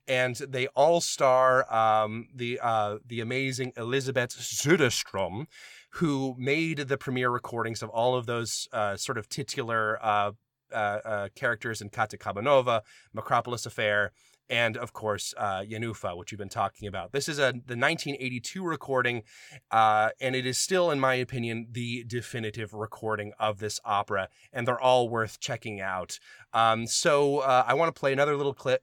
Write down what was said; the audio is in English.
And they all star um, the, uh, the amazing Elizabeth Zudestrom, who made the premiere recordings of all of those uh, sort of titular uh, uh, uh, characters in Kata Macropolis Affair and of course uh, yanufa which you've been talking about this is a the 1982 recording uh, and it is still in my opinion the definitive recording of this opera and they're all worth checking out um, so uh, i want to play another little clip,